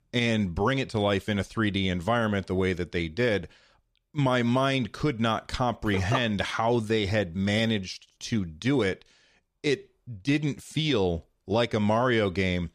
and bring it to life in a three D environment the way that they did. My mind could not comprehend how they had managed to do it. It didn't feel like a Mario game